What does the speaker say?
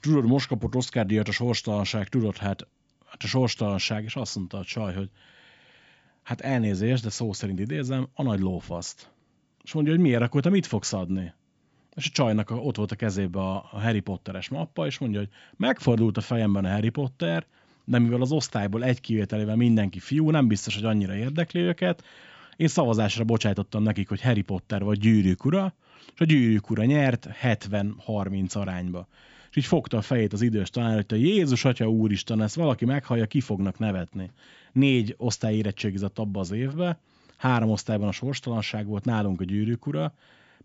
tudod, most kapott Oszkárdiát a sorstalanság, tudod, hát a sorstalanság, és azt mondta a csaj, hogy hát elnézést, de szó szerint idézem, a nagy lófaszt. És mondja, hogy miért, akkor te mit fogsz adni? És a csajnak a, ott volt a kezébe a, a Harry Potteres mappa, és mondja, hogy megfordult a fejemben a Harry Potter, de mivel az osztályból egy kivételével mindenki fiú, nem biztos, hogy annyira érdekli őket, én szavazásra bocsájtottam nekik, hogy Harry Potter vagy gyűrűk ura, és a gyűrűk nyert 70-30 arányba. És így fogta a fejét az idős tanár, hogy a Jézus Atya Úristen, ezt valaki meghallja, ki fognak nevetni. Négy osztály érettségizett abba az évbe, három osztályban a sorstalanság volt, nálunk a gyűrűk ura,